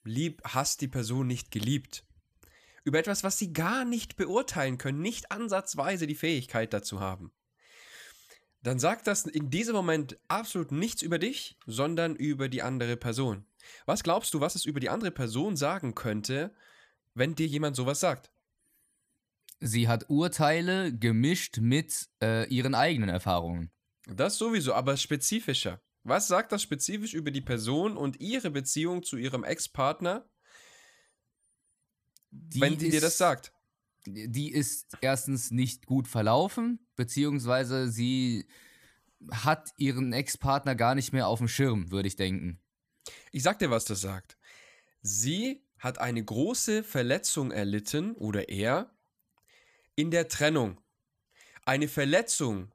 hast die Person nicht geliebt, über etwas, was sie gar nicht beurteilen können, nicht ansatzweise die Fähigkeit dazu haben, dann sagt das in diesem Moment absolut nichts über dich, sondern über die andere Person. Was glaubst du, was es über die andere Person sagen könnte, wenn dir jemand sowas sagt. Sie hat Urteile gemischt mit äh, ihren eigenen Erfahrungen. Das sowieso, aber spezifischer. Was sagt das spezifisch über die Person und ihre Beziehung zu ihrem Ex-Partner, die wenn die ist, dir das sagt? Die ist erstens nicht gut verlaufen, beziehungsweise sie hat ihren Ex-Partner gar nicht mehr auf dem Schirm, würde ich denken. Ich sag dir, was das sagt. Sie. Hat eine große Verletzung erlitten oder er in der Trennung. Eine Verletzung,